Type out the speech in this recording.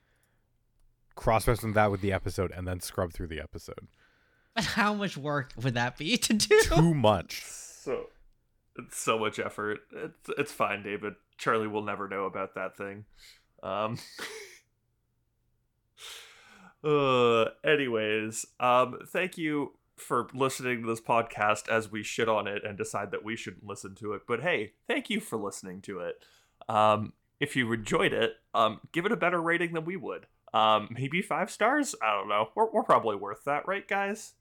Cross-reference that with the episode and then scrub through the episode. How much work would that be to do? Too much. So, it's so much effort. It's it's fine, David. Charlie will never know about that thing. Um uh anyways um thank you for listening to this podcast as we shit on it and decide that we shouldn't listen to it but hey thank you for listening to it um if you enjoyed it um give it a better rating than we would um maybe five stars i don't know we're, we're probably worth that right guys